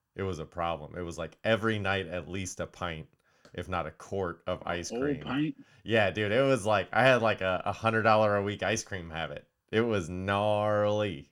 it was a problem. It was like every night at least a pint, if not a quart of ice cream. A pint? Yeah, dude, it was like, I had like a $100 a week ice cream habit. It was gnarly.